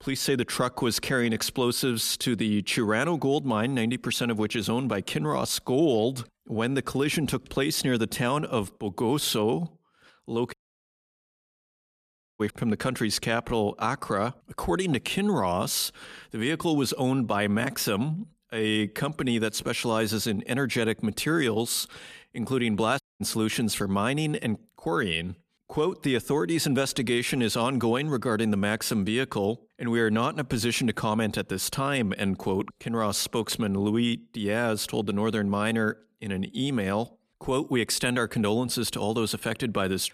say the truck was carrying explosives to the churano gold mine 90% of which is owned by kinross gold when the collision took place near the town of bogoso located away from the country's capital accra according to kinross the vehicle was owned by maxim a company that specializes in energetic materials including blasting solutions for mining and quarrying quote the authorities investigation is ongoing regarding the maxim vehicle and we are not in a position to comment at this time end quote kinross spokesman louis diaz told the northern miner in an email Quote, we extend our condolences to all those affected by this